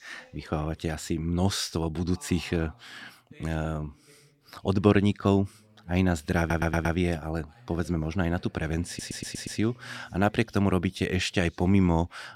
vychovávate asi množstvo budúcich odborníkov aj na zdravie, ale povedzme možno aj na tú prevenciu. A napriek tomu robíte ešte aj pomimo,